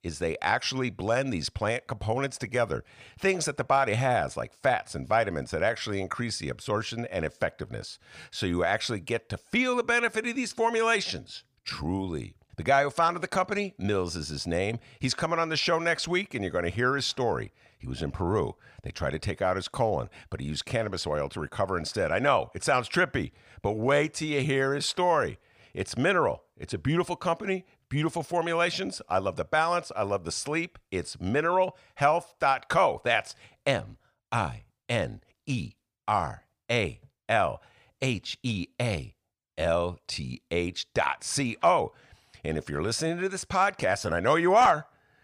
is they actually blend these plant components together things that the body has, like fats and vitamins, that actually increase the absorption and effectiveness. So, you actually get to feel the benefit of these formulations. Truly. The guy who founded the company, Mills is his name. He's coming on the show next week, and you're going to hear his story. He was in Peru. They tried to take out his colon, but he used cannabis oil to recover instead. I know it sounds trippy, but wait till you hear his story. It's Mineral. It's a beautiful company, beautiful formulations. I love the balance. I love the sleep. It's mineralhealth.co. That's M I N E R A L H E A. L T H dot co, and if you're listening to this podcast, and I know you are,